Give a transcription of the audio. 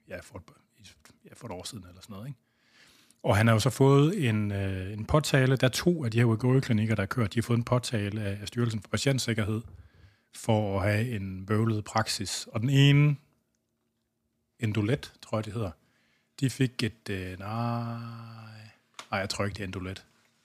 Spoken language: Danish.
ja, for, et, ja, for et år siden, eller sådan noget. Ikke? Og han har jo så fået en, øh, en påtale, der to af de her wegoi klinikker der har kørt, de har fået en påtale af, af Styrelsen for Patientsikkerhed for at have en bøvlede praksis. Og den ene, Endolet, tror jeg det hedder, de fik et... Øh, nej. nej, jeg tror ikke, det er endulet.